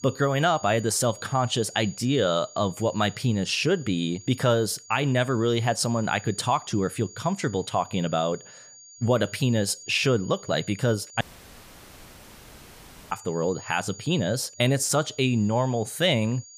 but growing up I had this self-conscious idea of what my penis should be because I never really had someone I could talk to or feel comfortable talking about what a penis should look like because I half the world has a penis, and it's such a normal thing.